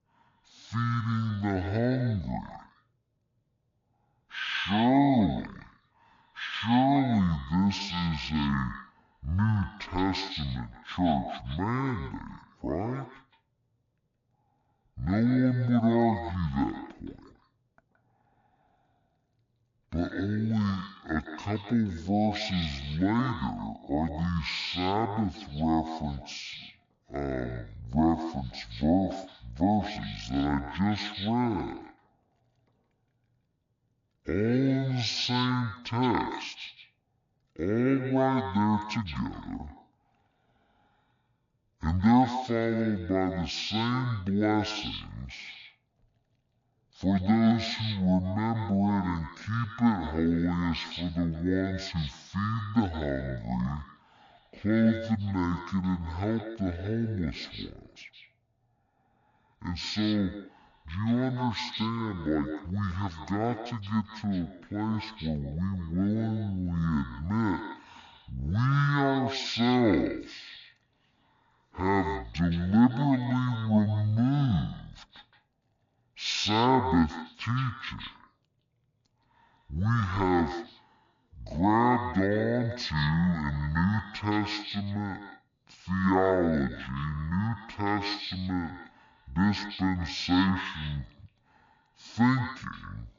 feeding the hungry. Surely, surely this is a New Testament church mandate, right? No one would argue that point, but only a couple verses later are these Sabbath reference um, reference ver- verses that I just read, all in the same text, all right there together, and they're followed by the same blessings for those who remember it and keep it holy as for the ones who feed the hungry, clothe the naked, and help the homeless ones. And so do you understand like we have got to get to a place where we willingly admit we ourselves. Have deliberately removed Sabbath teaching. We have grabbed onto in New Testament theology, New Testament dispensation thinking.